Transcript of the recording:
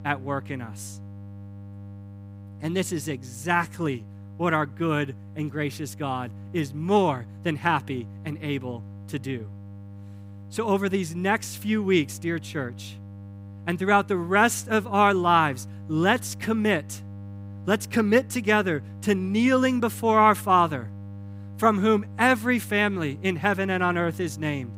at work in us. And this is exactly what our good and gracious God is more than happy and able to do. So, over these next few weeks, dear church, and throughout the rest of our lives, let's commit, let's commit together to kneeling before our Father, from whom every family in heaven and on earth is named,